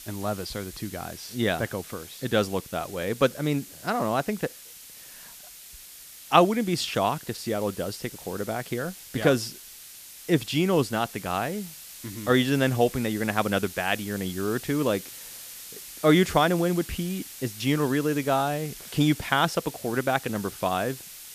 and Levis are the two guys, yeah, that go first. It does look that way, but I mean, I don't know. I think that I wouldn't be shocked if Seattle does take a quarterback here because yeah. if Geno is not the guy, mm-hmm. are you just then hoping that you're gonna have another bad year in a year or two? Like, are you trying to win with Pete? Is Geno really the guy? Can you pass up a quarterback at number five